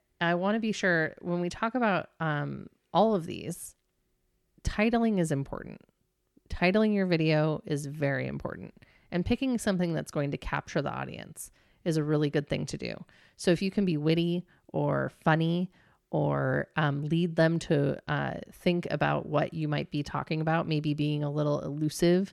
I want to be sure when we talk about um, all of these, titling is important. Titling your video is very important. And picking something that's going to capture the audience is a really good thing to do. So, if you can be witty or funny, or um, lead them to uh, think about what you might be talking about maybe being a little elusive